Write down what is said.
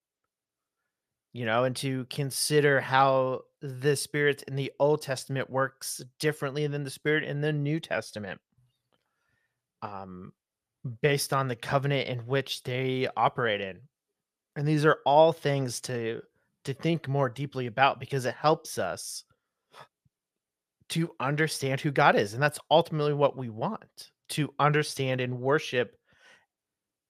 you know and to consider how the spirit in the old testament works differently than the spirit in the new testament um based on the covenant in which they operate in and these are all things to to think more deeply about because it helps us to understand who God is and that's ultimately what we want to understand and worship